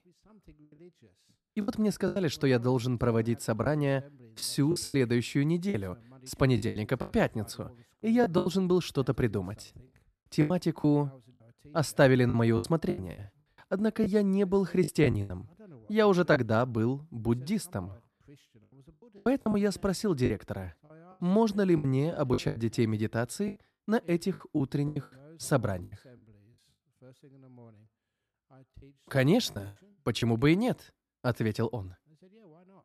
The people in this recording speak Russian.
И вот мне сказали, что я должен проводить собрания всю следующую неделю, с понедельника по пятницу. И я должен был что-то придумать. Тематику оставили на мое усмотрение. Однако я не был христианином. Я уже тогда был буддистом. Поэтому я спросил директора, можно ли мне обучать детей медитации на этих утренних собраниях? Конечно, почему бы и нет, ответил он.